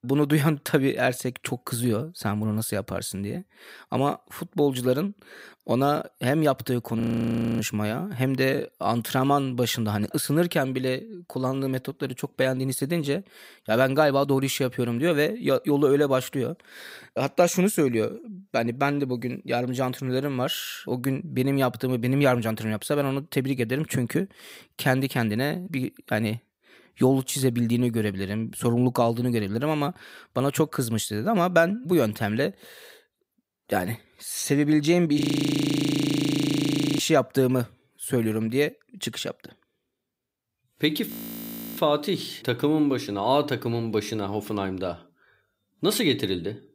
Bunu duyan tabi Ersek çok kızıyor. Sen bunu nasıl yaparsın diye. Ama futbolcuların ona hem yaptığı konuşmaya hem de antrenman başında hani ısınırken bile kullandığı metotları çok beğendiğini hissedince ya ben galiba doğru işi yapıyorum diyor ve yolu öyle başlıyor. Hatta şunu söylüyor. Yani ben de bugün yardımcı antrenörlerim var. O gün benim yaptığımı benim yardımcı antrenörüm yapsa ben onu tebrik ederim. Çünkü kendi kendine bir yani yol çizebildiğini görebilirim. Sorumluluk aldığını görebilirim ama bana çok kızmıştı dedi. Ama ben bu yöntemle yani sevebileceğim bir işi yaptığımı söylüyorum diye çıkış yaptı. Peki Fatih takımın başına, A takımın başına Hoffenheim'da nasıl getirildi?